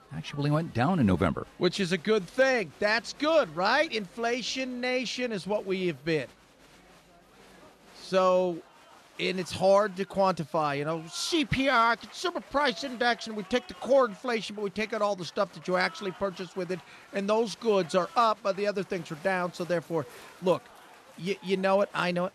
actually went down in November. Which is a good thing. That's good, right? Inflation nation is what we have been. So, and it's hard to quantify, you know, CPR, consumer price index. And we take the core inflation, but we take out all the stuff that you actually purchase with it. And those goods are up, but the other things are down. So, therefore, look, you, you know it. I know it.